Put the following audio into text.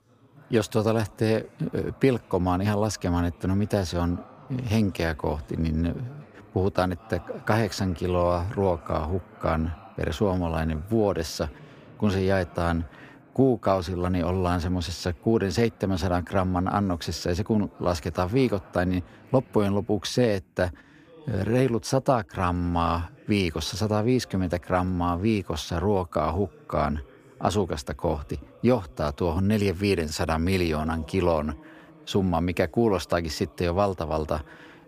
Jos tuota lähtee pilkkomaan, ihan laskemaan, että no mitä se on henkeä kohti, niin puhutaan, että kahdeksan kiloa ruokaa hukkaan per suomalainen vuodessa, kun se jaetaan kuukausilla, niin ollaan semmoisessa 600-700 gramman annoksessa ja se kun lasketaan viikoittain, niin loppujen lopuksi se, että reilut 100 grammaa viikossa, 150 grammaa viikossa ruokaa hukkaan asukasta kohti johtaa tuohon 4500 miljoonan kilon summa, mikä kuulostaakin sitten jo valtavalta